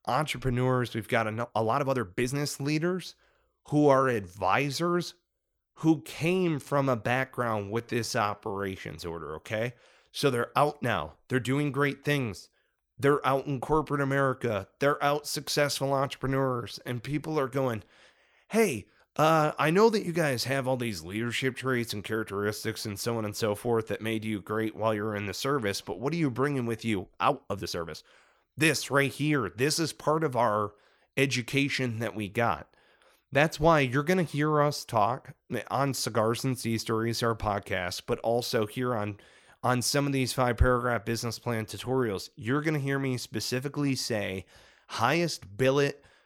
entrepreneurs. We've got a lot of other business leaders who are advisors who came from a background with this operations order. Okay. So they're out now, they're doing great things. They're out in corporate America, they're out successful entrepreneurs, and people are going, hey, uh I know that you guys have all these leadership traits and characteristics and so on and so forth that made you great while you're in the service, but what are you bringing with you out of the service? this right here this is part of our education that we got. That's why you're gonna hear us talk on cigars and sea stories, our podcast, but also here on on some of these five paragraph business plan tutorials you're gonna hear me specifically say highest billet,